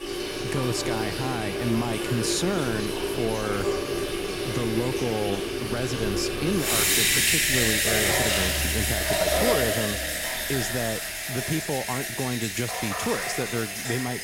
go sky high and my concern for the local residents in the arctic particularly areas that are going to be impacted by tourism is that the people aren't going to just be tourists that they're, they